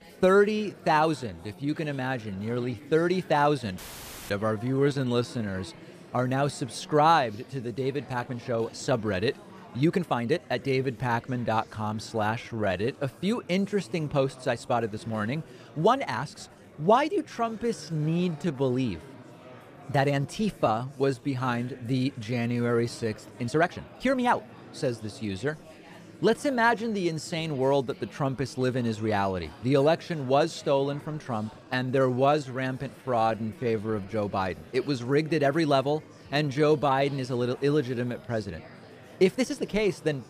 30,000, if you can imagine, nearly 30,000 of our viewers and listeners are now subscribed to the David Pacman Show subreddit. You can find it at davidpackman.com slash reddit. A few interesting posts I spotted this morning. One asks, why do Trumpists need to believe that Antifa was behind the January 6th insurrection? Hear me out, says this user. Let's imagine the insane world that the Trumpists live in is reality. The election was stolen from Trump, and there was rampant fraud in favor of Joe Biden. It was rigged at every level, and Joe Biden is a little illegitimate president. If this is the case, then